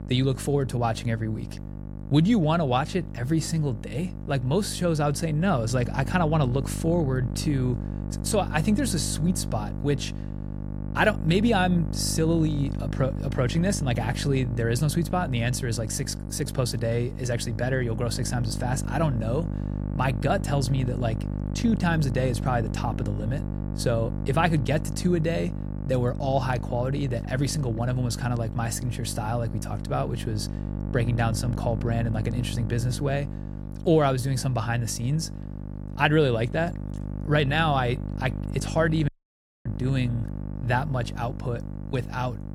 that you look forward to watching every week would you want to watch it every single day like most shows i would say no it's like i kind of want to look forward to so i think there's a sweet spot which I don't maybe I'm silly appro- approaching this and like actually there is no sweet spot and the answer is like 6 6 posts a day is actually better you'll grow 6 times as fast. I don't know. My gut tells me that like 2 times a day is probably the top of the limit. So if I could get to 2 a day that were all high quality that every single one of them was kind of like my signature style like we talked about which was breaking down some cult brand in like an interesting business way or I was doing some behind the scenes I'd really like that. Right now I, I it's hard to even picture doing that much output without